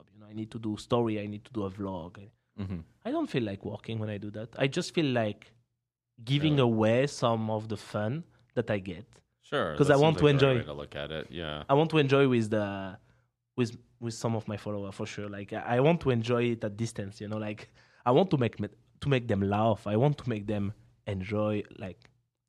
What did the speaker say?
You know, I need to do story. I need to do a vlog." Mm-hmm. I don't feel like working when I do that. I just feel like giving yeah. away some of the fun that I get. Sure, because I want to enjoy. Right to look at it, yeah. I want to enjoy with the with with some of my followers, for sure. Like I want to enjoy it at distance. You know, like I want to make to make them laugh. I want to make them enjoy. Like,